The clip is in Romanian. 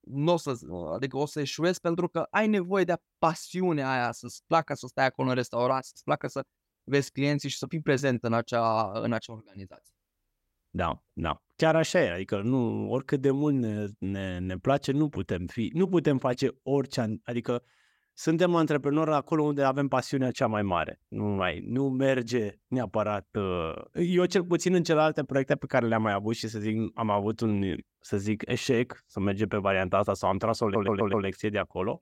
nu o să. adică o să eșuezi pentru că ai nevoie de a pasiunea aia, să-ți placă să stai acolo în restaurant, să-ți placă să vezi clienții și să fii prezent în acea, în acea organizație. Da, da. Chiar așa e, adică nu, oricât de mult ne, ne, ne place, nu putem fi, nu putem face orice, an... adică suntem antreprenori acolo unde avem pasiunea cea mai mare. Nu mai, nu merge neapărat, eu cel puțin în celelalte proiecte pe care le-am mai avut și să zic, am avut un, să zic, eșec să merge pe varianta asta sau am tras o lecție de acolo,